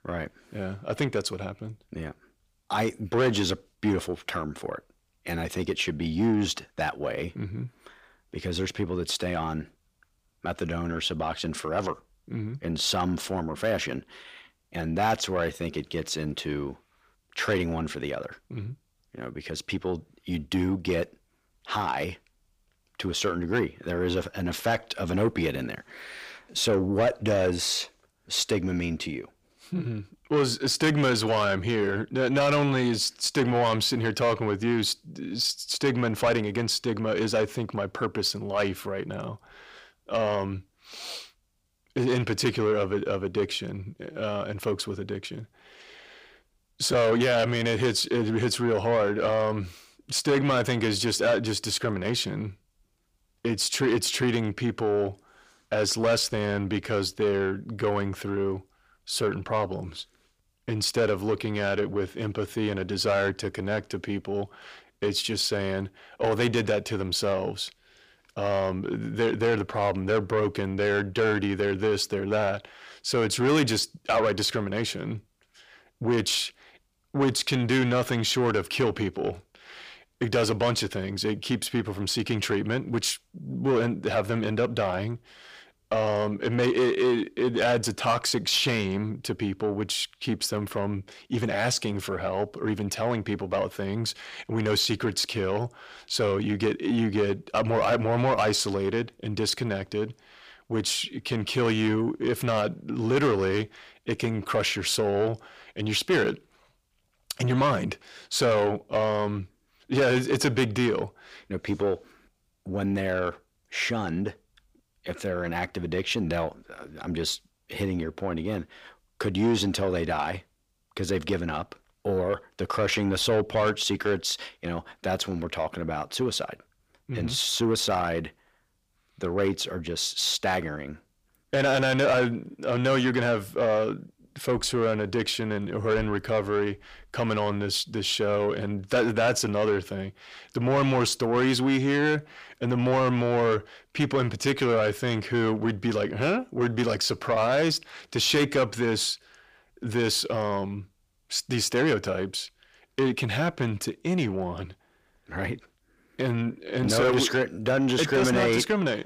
right yeah i think that's what happened yeah i bridge is a beautiful term for it and i think it should be used that way mm-hmm. because there's people that stay on methadone or suboxone forever mm-hmm. in some form or fashion and that's where i think it gets into trading one for the other mhm you know because people you do get high to a certain degree there is a, an effect of an opiate in there so what does stigma mean to you mm-hmm. well st- stigma is why i'm here not only is stigma why i'm sitting here talking with you st- stigma and fighting against stigma is i think my purpose in life right now um, in particular of, of addiction uh, and folks with addiction so yeah, I mean it hits it hits real hard. Um, stigma, I think, is just uh, just discrimination. It's tr- it's treating people as less than because they're going through certain problems, instead of looking at it with empathy and a desire to connect to people. It's just saying, oh, they did that to themselves. Um, they they're the problem. They're broken. They're dirty. They're this. They're that. So it's really just outright discrimination, which which can do nothing short of kill people it does a bunch of things it keeps people from seeking treatment which will have them end up dying um, it, may, it, it, it adds a toxic shame to people which keeps them from even asking for help or even telling people about things And we know secrets kill so you get you get more, more and more isolated and disconnected which can kill you if not literally it can crush your soul and your spirit in your mind so um, yeah it's, it's a big deal you know people when they're shunned if they're an active addiction they'll I'm just hitting your point again could use until they die because they've given up or the crushing the soul part secrets you know that's when we're talking about suicide mm-hmm. and suicide the rates are just staggering and, and I know I, I know you're gonna have uh folks who are on addiction and who are in recovery coming on this, this show. And that, that's another thing, the more and more stories we hear and the more and more people in particular, I think who we'd be like, huh? We'd be like surprised to shake up this, this, um, s- these stereotypes. It can happen to anyone. Right. And, and no, so it discri- we, doesn't discriminate, it does not